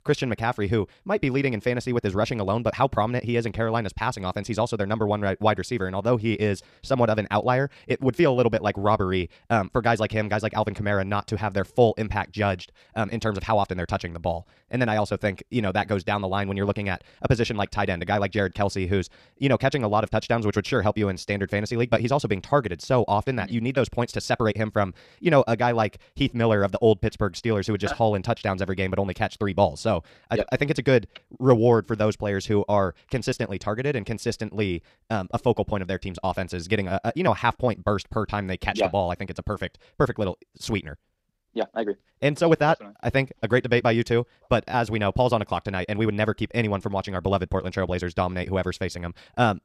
Christian McCaffrey, who might be leading in fantasy with his rushing alone, but how prominent he is in Carolina's passing offense. He's also their number one right, wide receiver. And although he is. Somewhat of an outlier, it would feel a little bit like robbery um, for guys like him, guys like Alvin Kamara, not to have their full impact judged um, in terms of how often they're touching the ball. And then I also think, you know, that goes down the line when you're looking at a position like tight end, a guy like Jared Kelsey, who's, you know, catching a lot of touchdowns, which would sure help you in standard fantasy league, but he's also being targeted so often that you need those points to separate him from. You know a guy like Heath Miller of the old Pittsburgh Steelers, who would just haul in touchdowns every game, but only catch three balls. So I, th- yep. I think it's a good reward for those players who are consistently targeted and consistently um, a focal point of their team's offenses. Getting a, a you know a half point burst per time they catch yeah. the ball, I think it's a perfect perfect little sweetener. Yeah, I agree. And so with that, Personally. I think a great debate by you two. But as we know, Paul's on a clock tonight, and we would never keep anyone from watching our beloved Portland Trailblazers dominate whoever's facing them. Um,